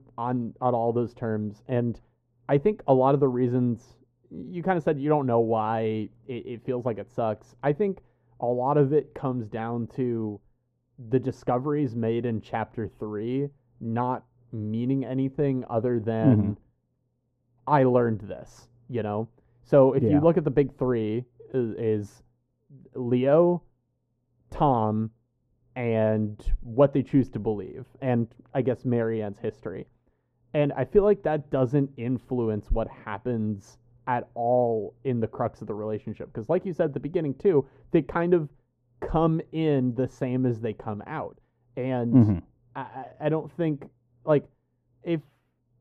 on, on all those terms, and I think a lot of the reasons you kind of said you don't know why it, it feels like it sucks. I think a lot of it comes down to. The discoveries made in chapter three not meaning anything other than mm-hmm. I learned this, you know. So, if yeah. you look at the big three, is Leo, Tom, and what they choose to believe, and I guess Marianne's history. And I feel like that doesn't influence what happens at all in the crux of the relationship. Because, like you said at the beginning, too, they kind of come in the same as they come out and mm-hmm. I, I don't think like if